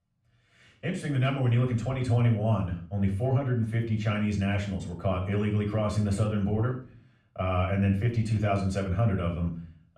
Interesting. The number when you look in 2021, only 450 Chinese nationals were caught illegally crossing the southern border, uh, and then 52,700 of them